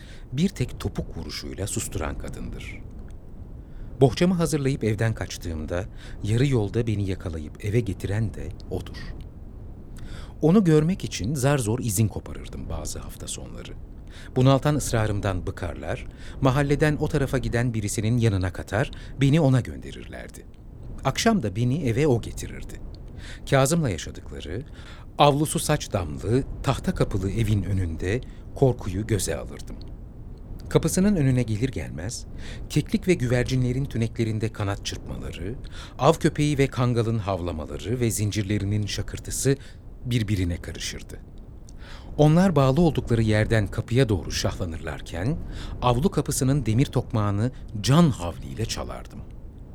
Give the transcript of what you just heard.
bir tek topuk vuruşuyla susturan kadındır. Bohçamı hazırlayıp evden kaçtığımda yarı yolda beni yakalayıp eve getiren de odur. Onu görmek için zar zor izin koparırdım bazı hafta sonları. Bunaltan ısrarımdan bıkarlar, mahalleden o tarafa giden birisinin yanına katar, beni ona gönderirlerdi. Akşam da beni eve o getirirdi. Kazım'la yaşadıkları, avlusu saç damlı, tahta kapılı evin önünde korkuyu göze alırdım. Kapısının önüne gelir gelmez, keklik ve güvercinlerin tüneklerinde kanat çırpmaları, av köpeği ve kangalın havlamaları ve zincirlerinin şakırtısı birbirine karışırdı. Onlar bağlı oldukları yerden kapıya doğru şahlanırlarken, avlu kapısının demir tokmağını can havliyle çalardım